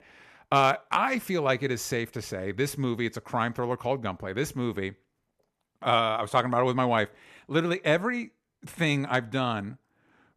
Uh, I feel like it is safe to say this movie. It's a crime thriller called Gunplay. This movie, uh, I was talking about it with my wife. Literally every thing I've done